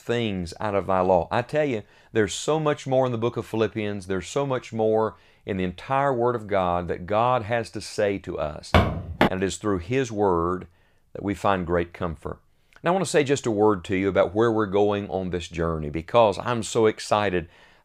things out of thy law. I tell you, there's so much more in the book of Philippians. There's so much more in the entire Word of God that God has to say to us. And it is through His Word that we find great comfort. Now I want to say just a word to you about where we're going on this journey because I'm so excited.